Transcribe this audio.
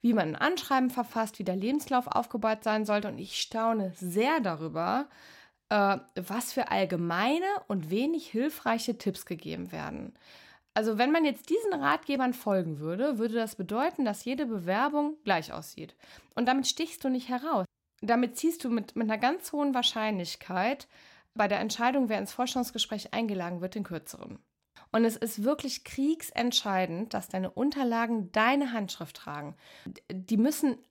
wie man ein Anschreiben verfasst, wie der Lebenslauf aufgebaut sein sollte, und ich staune sehr darüber. Was für allgemeine und wenig hilfreiche Tipps gegeben werden. Also, wenn man jetzt diesen Ratgebern folgen würde, würde das bedeuten, dass jede Bewerbung gleich aussieht. Und damit stichst du nicht heraus. Damit ziehst du mit, mit einer ganz hohen Wahrscheinlichkeit bei der Entscheidung, wer ins Forschungsgespräch eingeladen wird, den kürzeren. Und es ist wirklich kriegsentscheidend, dass deine Unterlagen deine Handschrift tragen. Die müssen